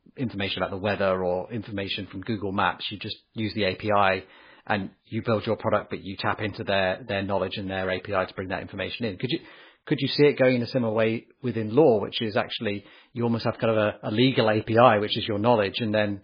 information about the weather or information from Google Maps. you just use the API and you build your product, but you tap into their their knowledge and their API to bring that information in could you Could you see it going in a similar way within law, which is actually you almost have kind of a, a legal API which is your knowledge, and then